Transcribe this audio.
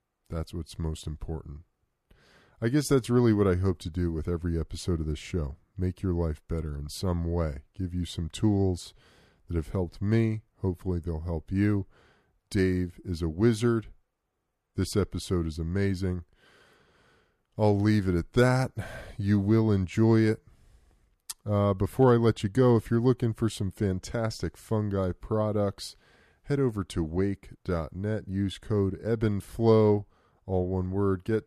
That's what's most important. I guess that's really what I hope to do with every episode of this show: make your life better in some way, give you some tools that have helped me. Hopefully, they'll help you. Dave is a wizard. This episode is amazing. I'll leave it at that. You will enjoy it. Uh, before I let you go, if you're looking for some fantastic fungi products, head over to wake.net. Use code Ebb and Flow. All one word. Get